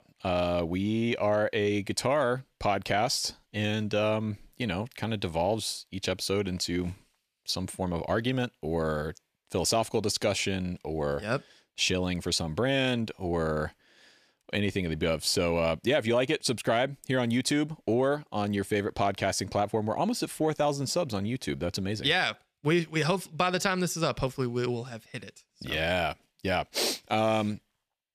uh we are a guitar podcast and um, you know, kind of devolves each episode into some form of argument or philosophical discussion or yep. shilling for some brand or anything of the above. So uh yeah, if you like it, subscribe here on YouTube or on your favorite podcasting platform. We're almost at four thousand subs on YouTube. That's amazing. Yeah. We we hope by the time this is up, hopefully we will have hit it. So. yeah yeah um